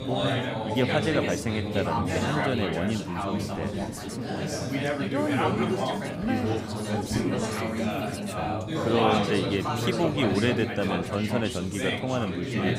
이게 화재가 발생했다라는 게 한전의 원인 분석인데 사실 이런 원인이라면 정말 수없이 일어날 수 있다는 얘기잖아요. 그렇죠. 예. 그런데 이게 피복이 오래됐다면 전선의 전기가 통하는 물질이